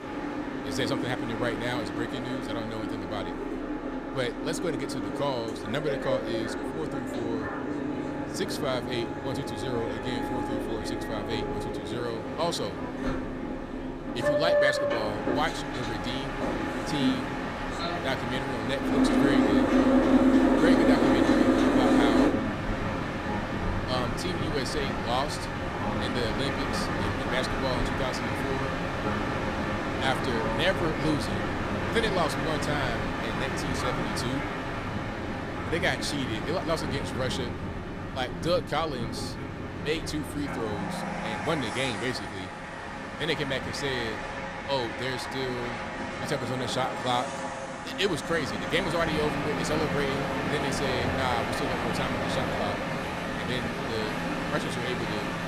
Is there something happening right now? Is it breaking news? I don't know anything about it. But let's go ahead and get to the calls. The number to call is 434 658 1220. Again, 434 658 1220. Also, if you like basketball, watch the Redeem Team documentary on Netflix. It's very good. Very good documentary about how. Um, Team USA lost in the Olympics in, in basketball in 2004 after never losing. I think they lost one time in 1972, but they got cheated. They lost against Russia. Like Doug Collins made two free throws and won the game, basically. Then they came back and said, Oh, they're still, they took us on the shot clock. It was crazy. The game was already over with. They're celebrating. And then they said, Nah, we still got more time on the shot clock. And then the Russians were able to